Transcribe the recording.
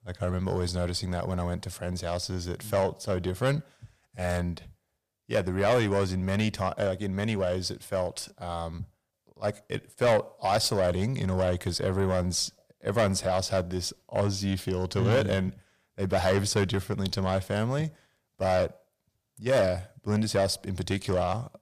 Like I remember always noticing that when I went to friends' houses, it mm. felt so different, and. Yeah, the reality was in many ti- like in many ways, it felt um, like it felt isolating in a way because everyone's everyone's house had this Aussie feel to mm. it, and they behaved so differently to my family. But yeah, Belinda's house in particular